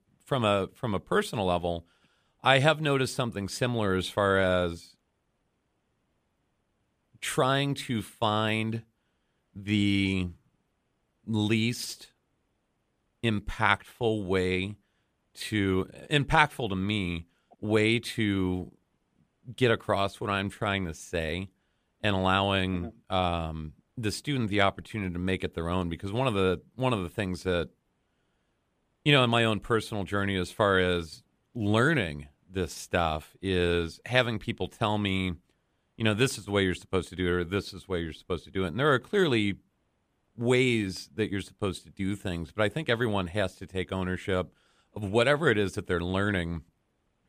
from a from a personal level i have noticed something similar as far as trying to find the least impactful way to impactful to me Way to get across what I'm trying to say, and allowing um, the student the opportunity to make it their own. Because one of the one of the things that you know in my own personal journey, as far as learning this stuff, is having people tell me, you know, this is the way you're supposed to do it, or this is the way you're supposed to do it. And there are clearly ways that you're supposed to do things, but I think everyone has to take ownership of whatever it is that they're learning